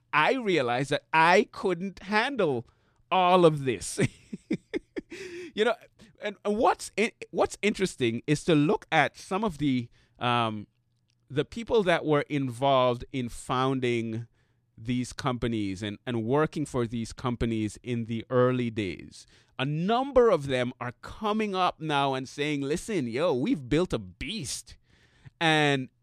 I realized that I couldn't handle all of this. you know, and what's, in, what's interesting is to look at some of the, um, the people that were involved in founding these companies and, and working for these companies in the early days. A number of them are coming up now and saying, listen, yo, we've built a beast. And